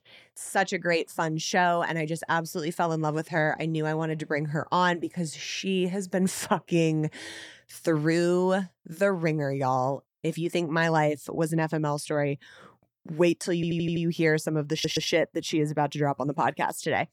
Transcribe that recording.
Such a great, fun show. And I just absolutely fell in love with her. I knew I wanted to bring her on because she has been fucking through the ringer, y'all. If you think my life was an FML story, Wait till you hear some of the shit that she is about to drop on the podcast today.